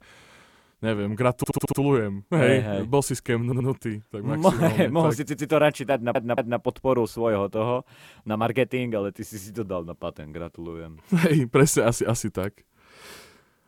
Neviem, gratulujem, hej, hej. hej. bol si skémnutý. Mohol si to radšej dať na podporu svojho toho, na marketing, ale ty si si to dal na patent, gratulujem. Hej, presne, asi, asi tak.